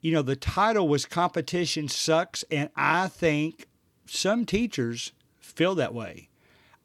you know the title was competition sucks and i think some teachers feel that way